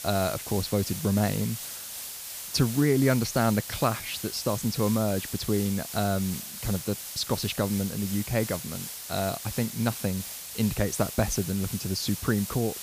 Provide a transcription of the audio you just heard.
of course voted remain. to really understand the clash that's starting to emerge between um, kind of the scottish government and the uk government, uh, i think nothing indicates that better than looking to the supreme court